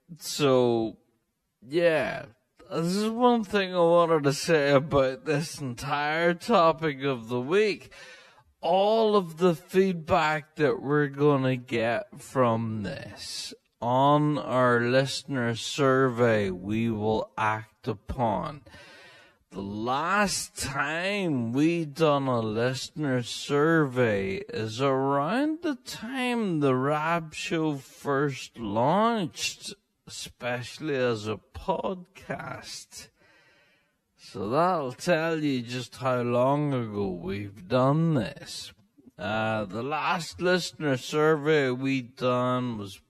so yeah, this is one thing I wanted to say about this entire topic of the week. All of the feedback that we're going to get from this on our listener survey we will act upon The last time we'd done a listener survey is around the time the Rab show first launched, especially as a podcast. so that'll tell you just how long ago we've done this. Uh, the last listener survey we've done was